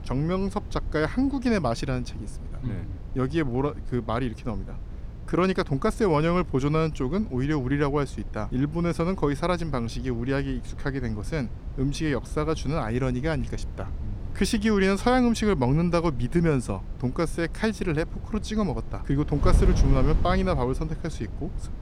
정명섭 작가의 한국인의 맛이라는 책이 있습니다. 여기에 그 말이 이렇게 나옵니다. 그러니까 돈까스의 원형을 보존하는 쪽은 오히려 우리라고 할수 있다. 일본에서는 거의 사라진 방식이 우리에게 익숙하게 된 것은, 음식의 역사가 주는 아이러니가 아닐까 싶다. 음. 그 시기 우리는 서양 음식을 먹는다고 믿으면서 돈가스에 칼질을 해 포크로 찍어 먹었다. 그리고 돈가스를 주문하면 빵이나 밥을 선택할 수 있고